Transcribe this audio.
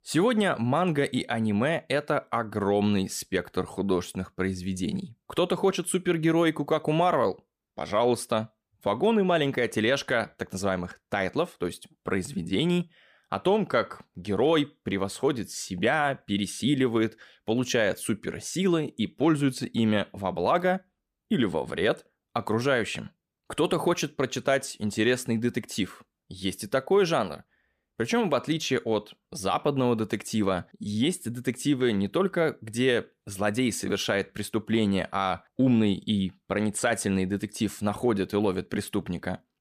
Сегодня манга и аниме это огромный спектр художественных произведений. Кто-то хочет супергероику, как у Марвел? Пожалуйста. Вагоны и маленькая тележка так называемых тайтлов, то есть произведений, о том, как герой превосходит себя, пересиливает, получает суперсилы и пользуется ими во благо или во вред окружающим. Кто-то хочет прочитать интересный детектив. Есть и такой жанр. Причем, в отличие от западного детектива, есть детективы не только где злодей совершает преступление, а умный и проницательный детектив находит и ловит преступника.